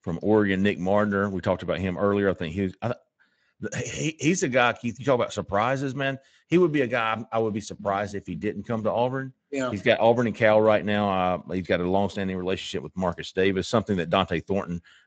from Oregon, Nick Martiner. We talked about him earlier. I think he's, I th- he, he's a guy. Keith, you talk about surprises, man. He would be a guy. I would be surprised if he didn't come to Auburn. Yeah. He's got Auburn and Cal right now. Uh, he's got a long-standing relationship with Marcus Davis, something that Dante Thornton